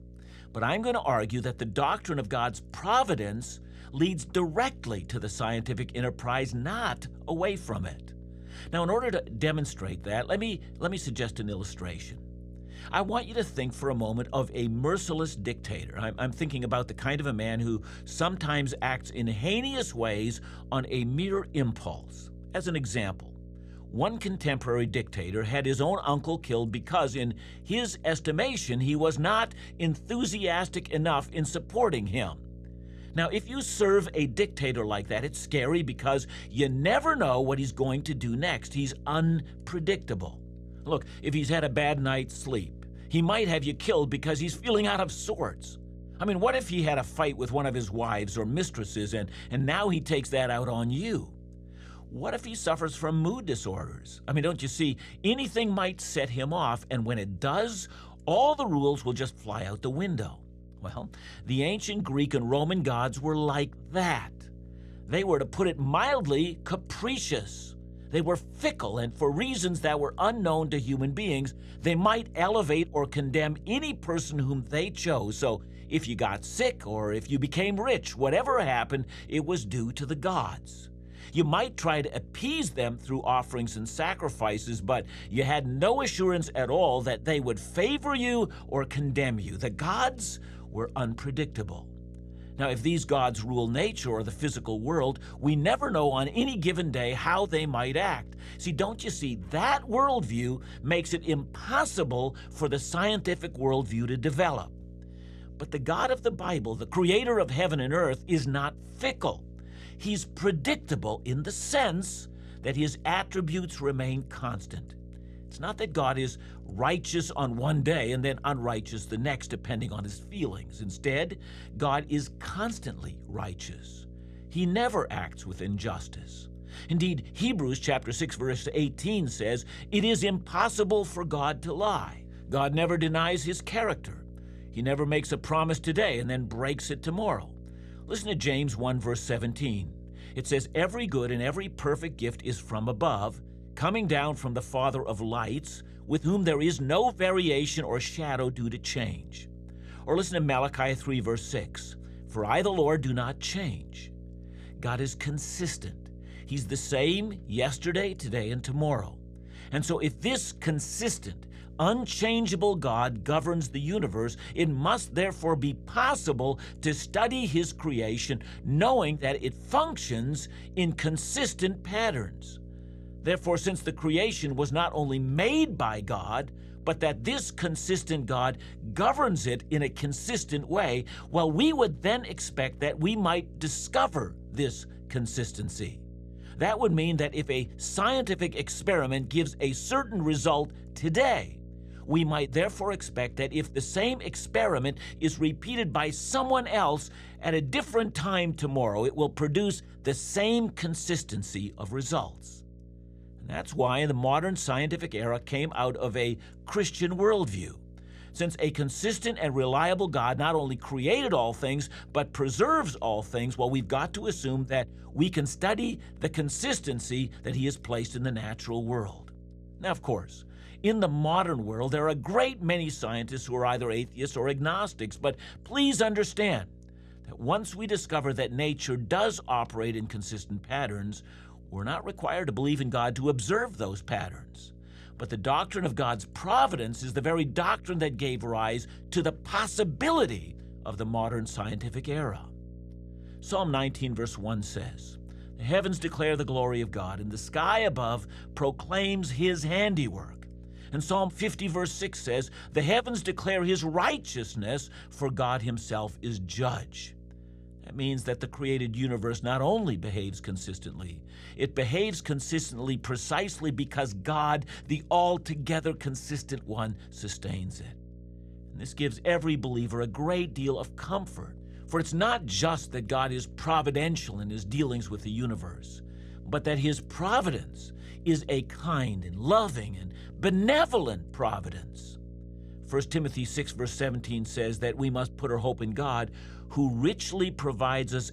But I'm going to argue that the doctrine of God's providence leads directly to the scientific enterprise, not away from it. Now, in order to demonstrate that, let me, let me suggest an illustration. I want you to think for a moment of a merciless dictator. I'm, I'm thinking about the kind of a man who sometimes acts in heinous ways on a mere impulse. As an example, one contemporary dictator had his own uncle killed because, in his estimation, he was not enthusiastic enough in supporting him. Now, if you serve a dictator like that, it's scary because you never know what he's going to do next. He's unpredictable. Look, if he's had a bad night's sleep, he might have you killed because he's feeling out of sorts. I mean, what if he had a fight with one of his wives or mistresses and, and now he takes that out on you? What if he suffers from mood disorders? I mean, don't you see? Anything might set him off, and when it does, all the rules will just fly out the window. Well, the ancient Greek and Roman gods were like that. They were, to put it mildly, capricious. They were fickle, and for reasons that were unknown to human beings, they might elevate or condemn any person whom they chose. So, if you got sick or if you became rich, whatever happened, it was due to the gods. You might try to appease them through offerings and sacrifices, but you had no assurance at all that they would favor you or condemn you. The gods were unpredictable. Now, if these gods rule nature or the physical world, we never know on any given day how they might act. See, don't you see? That worldview makes it impossible for the scientific worldview to develop. But the God of the Bible, the creator of heaven and earth, is not fickle. He's predictable in the sense that his attributes remain constant. It's not that God is righteous on one day and then unrighteous the next, depending on his feelings. Instead, God is constantly righteous. He never acts with injustice. Indeed, Hebrews chapter 6, verse 18 says, It is impossible for God to lie. God never denies his character. He never makes a promise today and then breaks it tomorrow. Listen to James 1 verse 17. It says, Every good and every perfect gift is from above, coming down from the Father of lights, with whom there is no variation or shadow due to change. Or listen to Malachi 3 verse 6, For I the Lord do not change. God is consistent. He's the same yesterday, today, and tomorrow. And so if this consistent, unchangeable God governs the universe, it must therefore be possible to study his creation knowing that it functions in consistent patterns. Therefore, since the creation was not only made by God, but that this consistent God governs it in a consistent way, well, we would then expect that we might discover this consistency. That would mean that if a scientific experiment gives a certain result today, we might therefore expect that if the same experiment is repeated by someone else at a different time tomorrow, it will produce the same consistency of results. And that's why the modern scientific era came out of a Christian worldview. Since a consistent and reliable God not only created all things, but preserves all things, well, we've got to assume that we can study the consistency that He has placed in the natural world. Now, of course, in the modern world, there are a great many scientists who are either atheists or agnostics, but please understand that once we discover that nature does operate in consistent patterns, we're not required to believe in God to observe those patterns. But the doctrine of God's providence is the very doctrine that gave rise to the possibility of the modern scientific era. Psalm 19, verse 1 says, The heavens declare the glory of God, and the sky above proclaims his handiwork. And Psalm 50, verse 6 says, The heavens declare his righteousness, for God himself is judge. That means that the created universe not only behaves consistently, it behaves consistently precisely because God, the altogether consistent one, sustains it. And this gives every believer a great deal of comfort, for it's not just that God is providential in his dealings with the universe, but that his providence is a kind and loving and benevolent providence. 1 Timothy 6, verse 17 says that we must put our hope in God, who richly provides us